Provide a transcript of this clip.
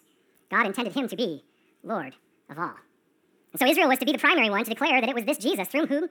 God intended him to be Lord of all. And so, Israel was to be the primary one to declare that it was this Jesus through whom